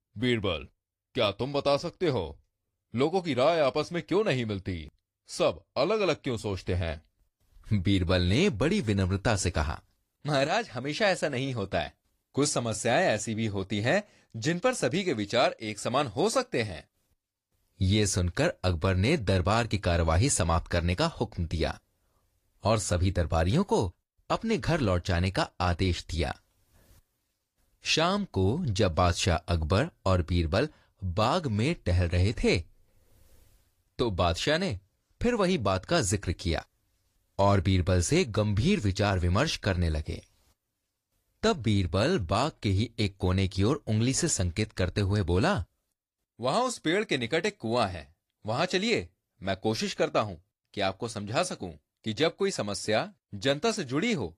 बीरबल क्या तुम बता सकते हो लोगों की राय आपस में क्यों नहीं मिलती सब अलग अलग क्यों सोचते हैं बीरबल ने बड़ी विनम्रता से कहा महाराज हमेशा ऐसा नहीं होता है कुछ समस्याएं ऐसी भी होती हैं जिन पर सभी के विचार एक समान हो सकते हैं ये सुनकर अकबर ने दरबार की कार्यवाही समाप्त करने का हुक्म दिया और सभी दरबारियों को अपने घर लौट जाने का आदेश दिया शाम को जब बादशाह अकबर और बीरबल बाग में टहल रहे थे तो बादशाह ने फिर वही बात का जिक्र किया और बीरबल से गंभीर विचार विमर्श करने लगे तब बीरबल बाग के ही एक कोने की ओर उंगली से संकेत करते हुए बोला वहां उस पेड़ के निकट एक कुआं है वहां चलिए मैं कोशिश करता हूं कि आपको समझा सकूं कि जब कोई समस्या जनता से जुड़ी हो